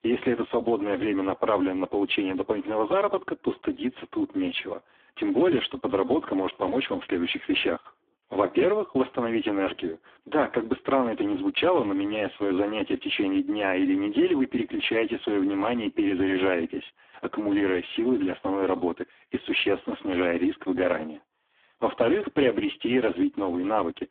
И если это свободное время направлено на получение дополнительного заработка, то стыдиться тут нечего. Тем более, что подработка может помочь вам в следующих вещах. Во-первых, восстановить энергию. Да, как бы странно это ни звучало, но меняя свое занятие в течение дня или недели, вы переключаете свое внимание и перезаряжаетесь, аккумулируя силы для основной работы и существенно снижая риск выгорания. Во-вторых, приобрести и развить новые навыки.